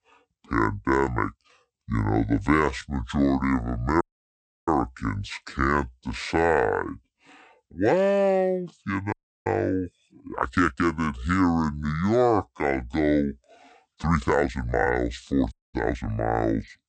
pandemic, you know, the vast majority of Americans can't decide. Well, you know, I can't get it here in New York. I'll go 3,000 miles, 4,000 miles